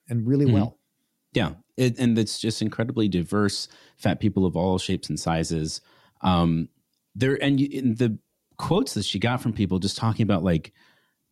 and really mm-hmm. well yeah it, and it's just incredibly diverse fat people of all shapes and sizes um, there and you, in the quotes that she got from people just talking about like